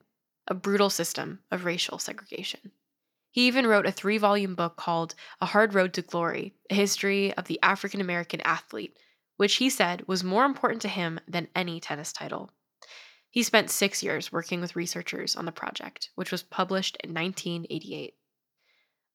a brutal system of racial segregation. He even wrote a three volume book called A Hard Road to Glory A History of the African American Athlete, which he said was more important to him than any tennis title. He spent six years working with researchers on the project, which was published in 1988.